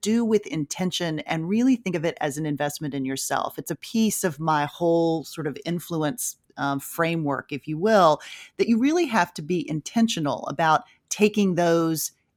do with intention and really think of it as an investment in yourself it's a piece of my whole sort of influence um, framework if you will that you really have to be intentional about taking those